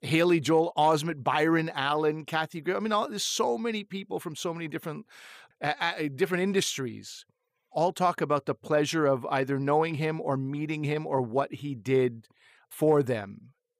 Haley Joel Osment, Byron Allen, Kathy, I mean, all, there's so many people from so many different uh, uh, different industries, all talk about the pleasure of either knowing him or meeting him or what he did for them,